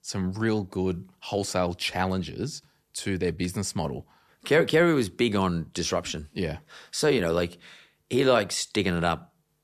some real good wholesale challenges to their business model. Kerry was big on disruption. Yeah, so you know, like he likes sticking it up